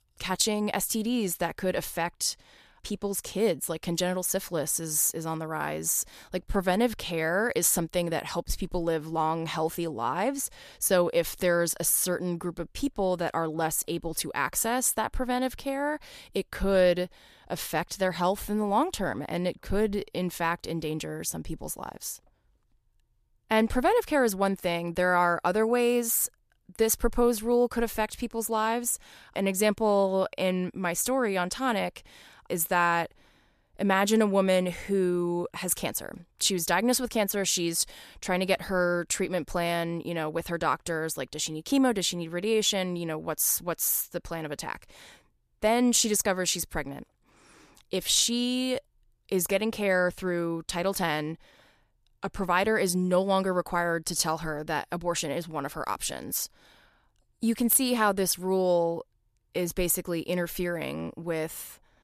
catching STDs that could affect people's kids like congenital syphilis is is on the rise. Like preventive care is something that helps people live long healthy lives. So if there's a certain group of people that are less able to access that preventive care, it could affect their health in the long term and it could in fact endanger some people's lives. And preventive care is one thing. There are other ways this proposed rule could affect people's lives. An example in my story on Tonic is that? Imagine a woman who has cancer. She was diagnosed with cancer. She's trying to get her treatment plan, you know, with her doctors. Like, does she need chemo? Does she need radiation? You know, what's what's the plan of attack? Then she discovers she's pregnant. If she is getting care through Title X, a provider is no longer required to tell her that abortion is one of her options. You can see how this rule is basically interfering with.